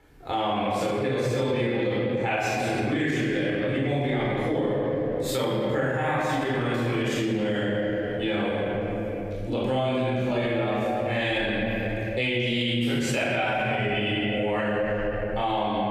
um, so he'll still be able to have some sort of leadership there but he won't be on the court so perhaps you could run into an issue where you know lebron didn't play enough and ad took a step back maybe or um,